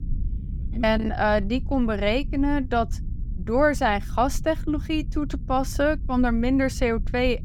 En uh, die kon berekenen dat door zijn gastechnologie toe te passen. kwam er minder